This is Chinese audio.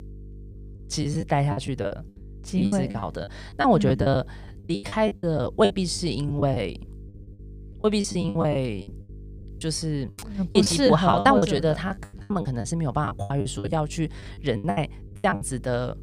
，其实是待下去的，实是搞的。那我觉得离开的未必是因为，嗯、未必是因为，就是业绩不好、嗯不。但我觉得他他们可能是没有办法跨越，说要去忍耐这样子的